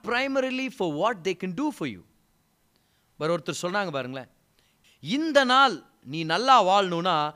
பாருங்களேன் இந்த நாள் நீ நல்லா வாழணும்னா